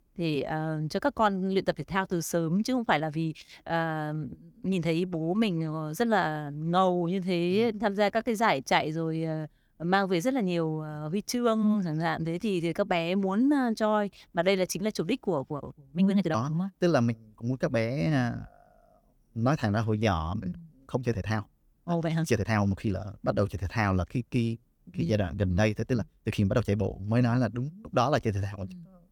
thì uh, cho các con luyện tập thể thao từ sớm chứ không phải là vì uh, nhìn thấy bố mình rất là ngầu như thế ừ. tham gia các cái giải chạy rồi uh, mang về rất là nhiều huy uh, chương chẳng ừ. hạn thế thì, thì các bé muốn uh, cho mà đây là chính là chủ đích của của Minh Nguyên ngay từ đó. đầu tức là mình cũng muốn các bé uh, nói thẳng ra hồi nhỏ mình không chơi thể thao, Ồ, vậy hả? chơi thể thao một khi là bắt đầu chơi thể thao là khi cái giai đoạn gần đây thế tức là từ khi mình bắt đầu chạy bộ mới nói là đúng lúc đó là chơi thể thao